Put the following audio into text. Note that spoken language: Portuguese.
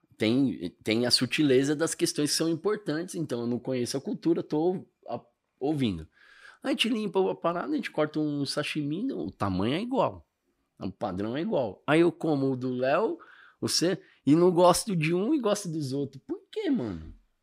tem, tem a sutileza das questões que são importantes, então eu não conheço a cultura, Tô a, ouvindo. A gente limpa a parada, a gente corta um sashimi, o tamanho é igual, o padrão é igual. Aí eu como o do Léo, você, e não gosto de um e gosto dos outros. Por que, mano?